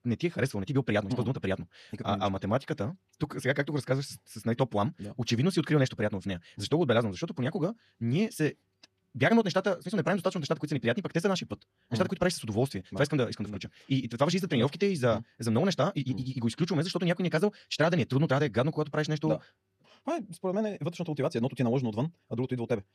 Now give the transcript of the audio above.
не ти е харесвал, не ти е било приятно. Използва думата приятно. А, а математиката, тук сега, както го разказваш с, с, с най-топ нали, плам, yeah. очевидно си открил нещо приятно в нея. Защо го отбелязвам? Защото понякога ние се бягаме от нещата, в смисъл не правим достатъчно от нещата, които са ни приятни, пък те са нашия път. Нещата, които правиш с удоволствие. Да. Това искам да искам да включа. Да. И, и, и това беше и за тренировките, и за, да. за много неща, и, да. и, и, и го изключваме, защото някой ни е казал, че трябва да ни е трудно, трябва да е гадно, когато правиш нещо. Да. Според мен е вътрешната мотивация едното ти е наложено отвън, а другото идва от тебе.